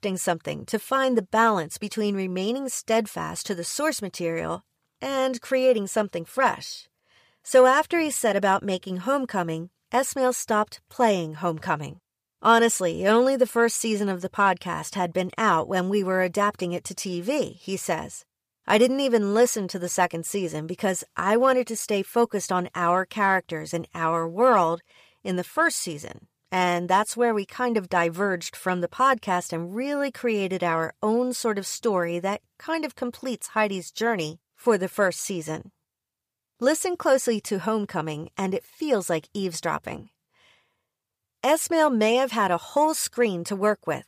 something to find the balance between remaining steadfast to the source material and creating something fresh. So after he set about making Homecoming, Esmail stopped playing Homecoming. Honestly, only the first season of the podcast had been out when we were adapting it to TV, he says. I didn't even listen to the second season because I wanted to stay focused on our characters and our world in the first season. And that's where we kind of diverged from the podcast and really created our own sort of story that kind of completes Heidi's journey for the first season. Listen closely to Homecoming, and it feels like eavesdropping. Esmail may have had a whole screen to work